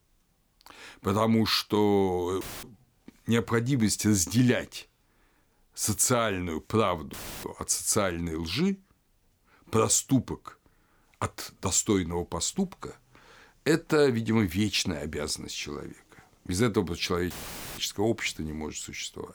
Потому что необходимость разделять социальную правду от социальной лжи, проступок от достойного поступка – это, видимо, вечная обязанность человека. Без этого человеческое общество не может